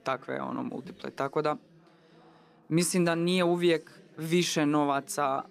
takve ono multiple. Tako da mislim da nije uvijek više novaca